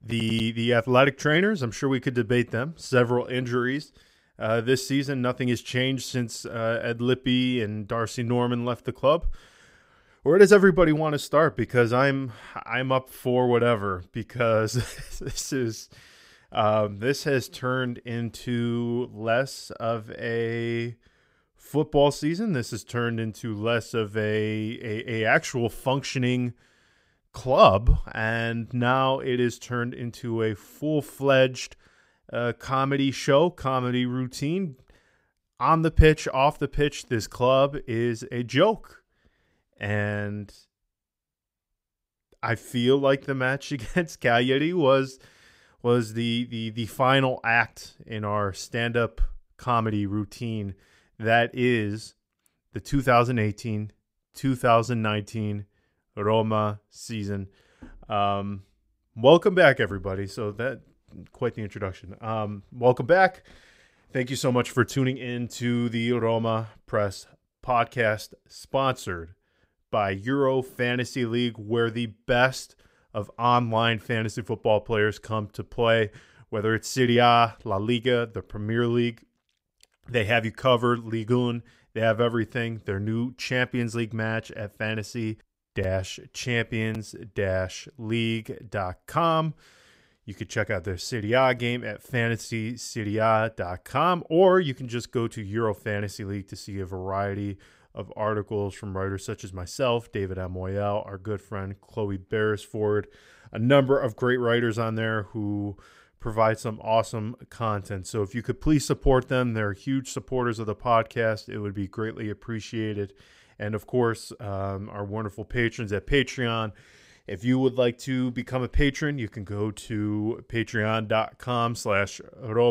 The, the athletic trainers, i'm sure we could debate them. several injuries. Uh, this season, nothing has changed since uh, Ed lippi and Darcy Norman left the club. Where does everybody want to start? Because I'm, I'm up for whatever. Because this is, um, this has turned into less of a football season. This has turned into less of a a, a actual functioning club, and now it is turned into a full fledged a comedy show, comedy routine on the pitch, off the pitch, this club is a joke. And I feel like the match against Cagliari was was the, the, the final act in our stand-up comedy routine that is the 2018-2019 Roma season. Um, welcome back everybody. So that Quite the introduction. Um, welcome back. Thank you so much for tuning in to the Roma Press podcast sponsored by Euro Fantasy League, where the best of online fantasy football players come to play. Whether it's City La Liga, the Premier League, they have you covered, Ligun, they have everything. Their new Champions League match at fantasy champions league.com. You could check out their City game at fantasycity.com, or you can just go to Euro Fantasy League to see a variety of articles from writers such as myself, David Amoyel, our good friend Chloe Beresford, a number of great writers on there who provide some awesome content. So if you could please support them, they're huge supporters of the podcast. It would be greatly appreciated. And of course, um, our wonderful patrons at Patreon if you would like to become a patron you can go to patreon.com slash